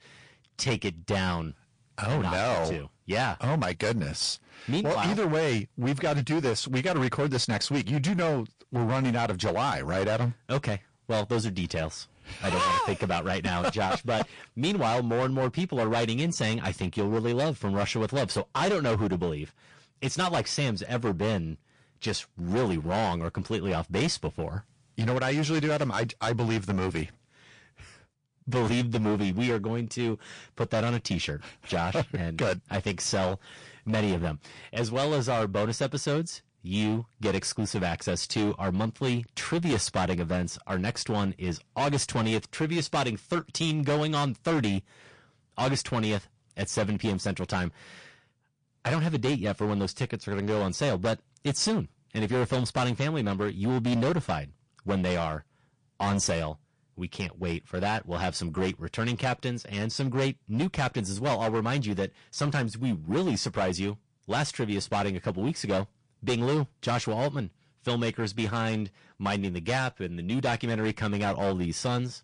take it down. Oh no. Yeah. Oh my goodness. Meanwhile, well, either way, we've got to do this. We got to record this next week. You do know we're running out of July, right, Adam? Okay. Well, those are details. I don't want to think about right now Josh but meanwhile more and more people are writing in saying I think you'll really love from Russia with love so I don't know who to believe it's not like Sam's ever been just really wrong or completely off base before you know what I usually do Adam I I believe the movie believe the movie we are going to put that on a t-shirt Josh and Good. I think sell many of them as well as our bonus episodes you get exclusive access to our monthly trivia spotting events. Our next one is August 20th, trivia spotting 13 going on 30, August 20th at 7 p.m. Central Time. I don't have a date yet for when those tickets are going to go on sale, but it's soon. And if you're a film spotting family member, you will be notified when they are on sale. We can't wait for that. We'll have some great returning captains and some great new captains as well. I'll remind you that sometimes we really surprise you. Last trivia spotting a couple weeks ago, Bing Lu, Joshua Altman, filmmakers behind Minding the Gap and the new documentary coming out, All These Sons,